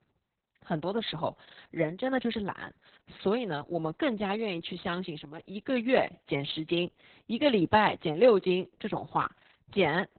。很多的时候，人真的就是懒，所以呢，我们更加愿意去相信什么一个月减十斤，一个礼拜减六斤这种话。减